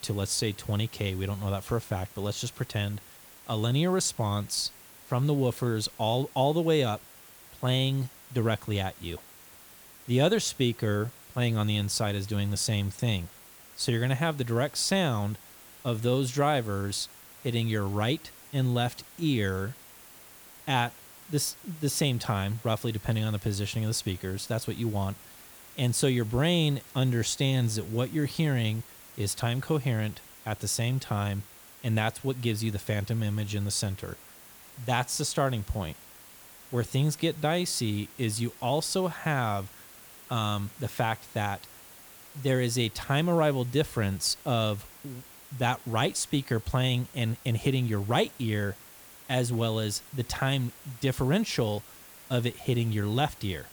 to let's say 20k. We don't know that for a fact, but let's just pretend a linear response from the woofers all, all the way up playing directly at you. The other speaker playing on the inside is doing the same thing. So you're going to have the direct sound of those drivers hitting your right and left ear at this the same time, roughly depending on the positioning of the speakers. That's what you want. And so your brain understands that what you're hearing is time coherent at the same time. And that's what gives you the phantom image in the center. That's the starting point. Where things get dicey is you also have um, the fact that there is a time arrival difference of that right speaker playing and, and hitting your right ear, as well as the time differential of it hitting your left ear.